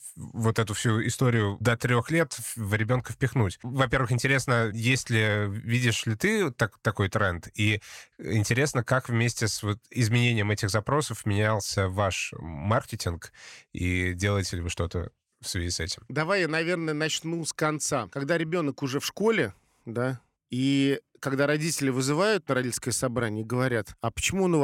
вот эту всю историю до трех лет в ребенка впихнуть. Во-первых, интересно, есть ли, видишь ли ты так, такой тренд, и интересно, как вместе с вот изменением этих запросов менялся ваш маркетинг, и делаете ли вы что-то? в связи с этим. Давай я, наверное, начну с конца. Когда ребенок уже в школе, да, и когда родители вызывают на родительское собрание и говорят, а почему он у